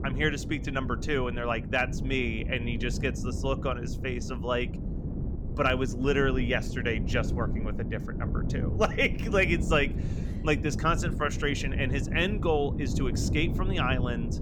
i'm here to speak to number two and they're like that's me and he just gets this look on his face of like but i was literally yesterday just working with a different number two like like it's like like this constant frustration, and his end goal is to escape from the island.